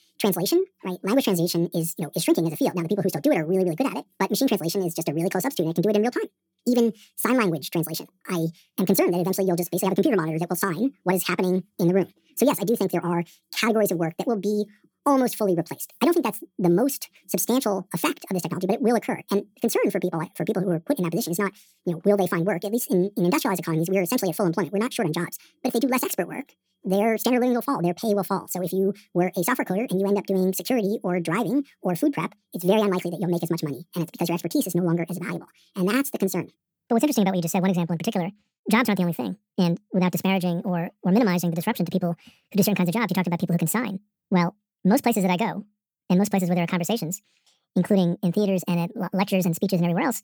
Translation, right? Language translation is, you know, is shrinking as a field. Now the people who still do it are really, really good at it, but machine translation is just a really close substitute and it can do it in real time. Even Sign language translation. I am concerned that eventually you'll just basically have a computer monitor that will sign what is happening in the room. So, yes, I do think there are categories of work that will be almost fully replaced. I don't think that's the most substantial effect of this technology, but it will occur. And the concern for people for people who are put in that position is not, you know, will they find work? At least in in industrialized economies, we are essentially at full employment. We're not short on jobs. But if they do less expert work, their standard of living will fall, their pay will fall. So if you were a software coder and you end up doing security or driving or food prep, it's very unlikely that you'll make as much money. And it's because your expertise is no longer as valuable. And that's the concern. But what's interesting about what you just said, one example in particular, jobs aren't the only thing. And without disparaging or or minimizing the disruption to people who do certain kinds of jobs, you talked about people who can sign well, most places that i go, and most places where there are conversations, including in theaters and at lectures and speeches and everywhere else,